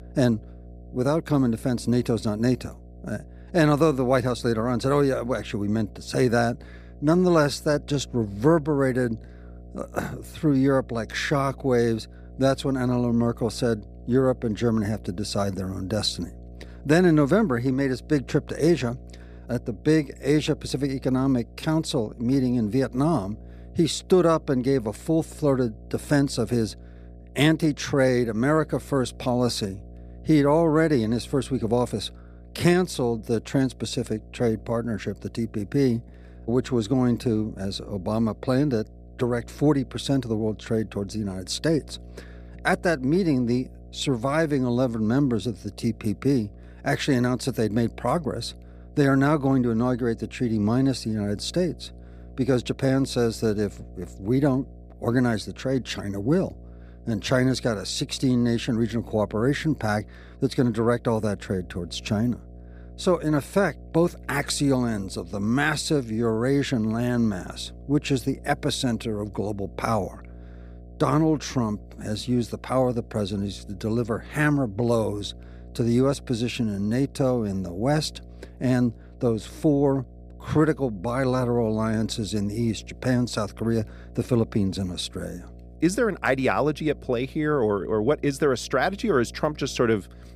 and without common defense, NATO's not NATO. Uh, and although the White House later on said, "Oh, yeah, well, actually, we meant to say that," nonetheless, that just reverberated uh, through Europe like shock waves. That's when Angela Merkel said, "Europe and Germany have to decide their own destiny." Then, in November, he made his big trip to Asia. At the big Asia Pacific Economic Council meeting in Vietnam, he stood up and gave a full flirted defense of his anti trade, America first policy. He'd already, in his first week of office, canceled the Trans Pacific Trade Partnership, the TPP, which was going to, as Obama planned it, direct 40 percent of the world trade towards the United States. At that meeting, the surviving 11 members of the TPP actually announced that they'd made progress. They are now going to inaugurate the treaty minus the United States because Japan says that if, if we don't organize the trade, China will. And China's got a 16 nation regional cooperation pact that's going to direct all that trade towards China. So, in effect, both axial ends of the massive Eurasian landmass, which is the epicenter of global power, Donald Trump has used the power of the presidency to deliver hammer blows. To the U.S. position in NATO in the West, and those four critical bilateral alliances in the East—Japan, South Korea, the Philippines, and Australia—is there an ideology at play here, or or what? Is there a strategy, or is Trump just sort of